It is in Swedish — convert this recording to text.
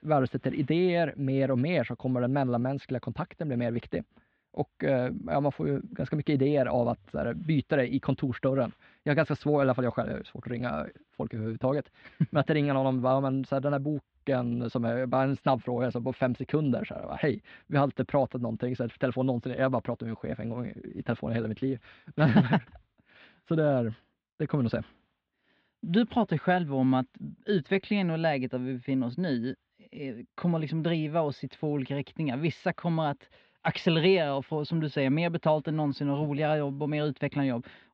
värdesätter idéer mer och mer så kommer den mellanmänskliga kontakten bli mer viktig. Och, eh, ja, man får ju ganska mycket idéer av att så här, byta det i kontorsdörren. Jag har ganska svårt, i alla fall jag själv, jag har svårt att ringa folk överhuvudtaget. Men att ringa någon och bara, ja, men, så här, den här boken, som är, bara en snabb snabbfråga på fem sekunder. Hej, vi har alltid pratat någonting. Så här, telefon någonsin. Jag har bara pratat med min chef en gång i telefonen hela mitt liv. Men, så där. Det att du pratar själv om att utvecklingen och läget där vi befinner oss nu kommer att liksom driva oss i två olika riktningar. Vissa kommer att accelerera och få, som du säger, mer betalt än någonsin och roligare jobb och mer utvecklande jobb.